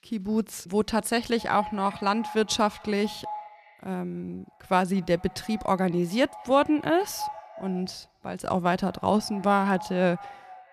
Kibbutz, wo tatsächlich auch noch landwirtschaftlich ähm, quasi der Betrieb organisiert worden ist. Und weil es auch weiter draußen war, hatte